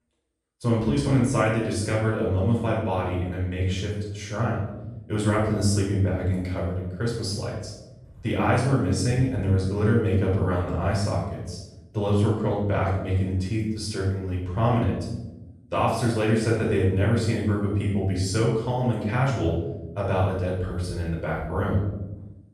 So when police went inside, they discovered a mummified body in a makeshift shrine. It was wrapped in a sleeping bag and covered in Christmas lights. The eyes were missing and there was glitter makeup around the eye sockets. The lips were curled back, making the teeth disturbingly prominent. The officers later said that they had never seen a group of people be so calm and casual about a dead person in the back room.